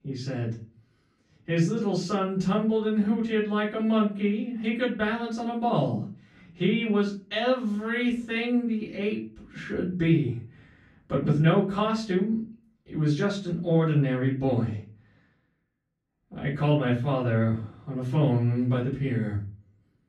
he said. His little son tumbled and hooted like a monkey. He could balance on a ball. He was everything the ape should be, but with no costume. He was just an ordinary boy. I called my father on a phone by the pier.